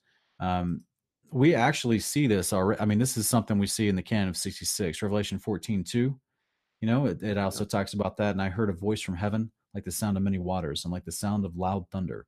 um, we actually see this already. I mean, this is something we see in the canon of sixty-six, Revelation 14, 2. You know, it, it also yeah. talks about that. And I heard a voice from heaven, like the sound of many waters, and like the sound of loud thunder.